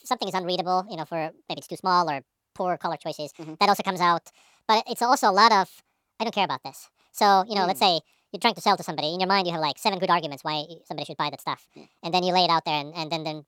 something is unreadable you know for maybe it's too small or poor color choices mm-hmm. that also comes out but it's also a lot of i don't care about this so you know mm. let's say you're trying to sell to somebody in your mind you have like seven good arguments why somebody should buy that stuff yeah. and then you lay it out there and and then then